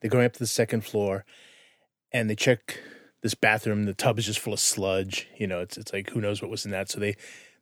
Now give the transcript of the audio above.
they going up to the second floor and they check this bathroom the tub is just full of sludge you know it's it's like who knows what was in that so they,